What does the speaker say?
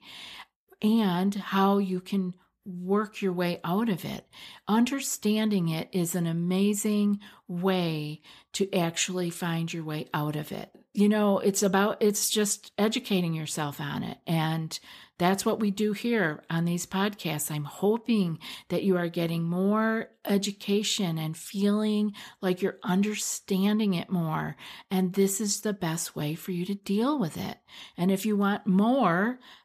and how you can work your way out of it. Understanding it is an amazing way to actually find your way out of it. You know, it's about, it's just educating yourself on it and that's what we do here on these podcasts. I'm hoping that you are getting more education and feeling like you're understanding it more. And this is the best way for you to deal with it. And if you want more,